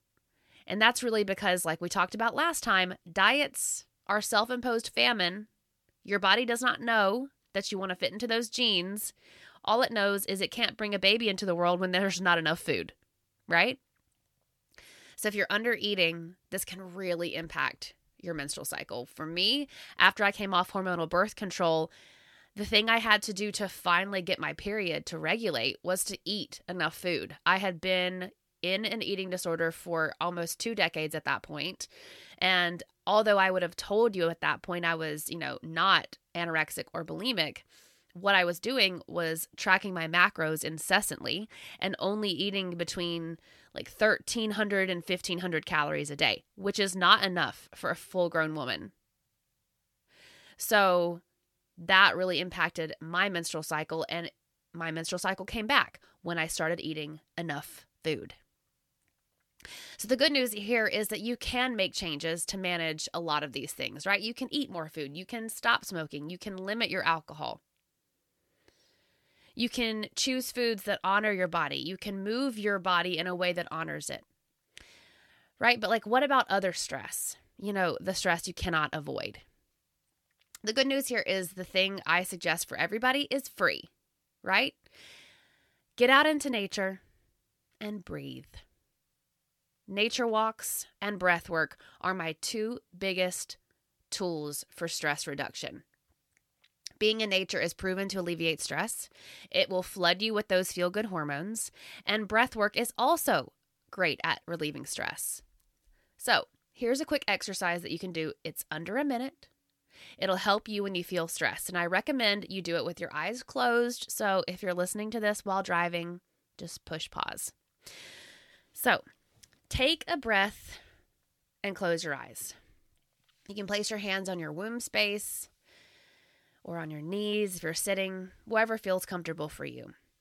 And that's really because, like we talked about last time, diets are self-imposed famine. Your body does not know that you want to fit into those genes. All it knows is it can't bring a baby into the world when there's not enough food, right? So if you're under-eating, this can really impact your menstrual cycle. For me, after I came off hormonal birth control, the thing I had to do to finally get my period to regulate was to eat enough food. I had been in an eating disorder for almost 2 decades at that point. And although I would have told you at that point I was, you know, not anorexic or bulimic, what I was doing was tracking my macros incessantly and only eating between like 1300 and 1500 calories a day, which is not enough for a full grown woman. So that really impacted my menstrual cycle, and my menstrual cycle came back when I started eating enough food. So the good news here is that you can make changes to manage a lot of these things, right? You can eat more food, you can stop smoking, you can limit your alcohol. You can choose foods that honor your body. You can move your body in a way that honors it. Right? But, like, what about other stress? You know, the stress you cannot avoid. The good news here is the thing I suggest for everybody is free, right? Get out into nature and breathe. Nature walks and breath work are my two biggest tools for stress reduction. Being in nature is proven to alleviate stress. It will flood you with those feel good hormones. And breath work is also great at relieving stress. So, here's a quick exercise that you can do. It's under a minute, it'll help you when you feel stressed. And I recommend you do it with your eyes closed. So, if you're listening to this while driving, just push pause. So, take a breath and close your eyes. You can place your hands on your womb space. Or on your knees, if you're sitting, whoever feels comfortable for you.